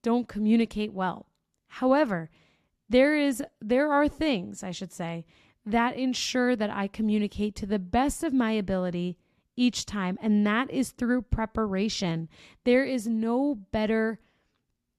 don't communicate well. However, there is there are things i should say that ensure that i communicate to the best of my ability each time and that is through preparation there is no better